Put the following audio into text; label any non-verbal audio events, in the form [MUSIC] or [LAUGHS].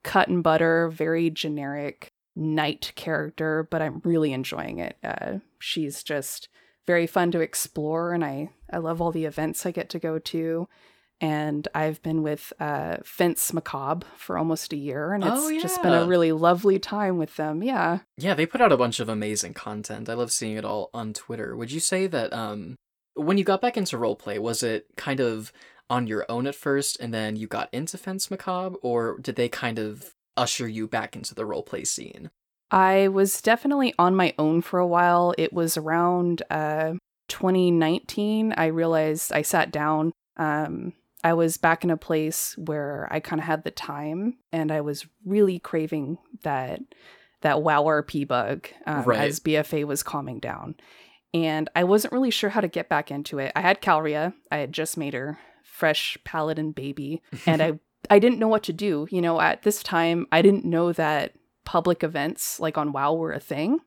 cut and butter, very generic knight character, but I'm really enjoying it. Uh, she's just very fun to explore, and I I love all the events I get to go to and I've been with uh, Fence Macabre for almost a year, and it's oh, yeah. just been a really lovely time with them. Yeah. Yeah, they put out a bunch of amazing content. I love seeing it all on Twitter. Would you say that um, when you got back into roleplay, was it kind of on your own at first, and then you got into Fence Macabre, or did they kind of usher you back into the roleplay scene? I was definitely on my own for a while. It was around uh, 2019, I realized I sat down um, i was back in a place where i kind of had the time and i was really craving that, that wow r.p bug um, right. as bfa was calming down and i wasn't really sure how to get back into it i had calria i had just made her fresh paladin baby and [LAUGHS] I, I didn't know what to do you know at this time i didn't know that public events like on wow were a thing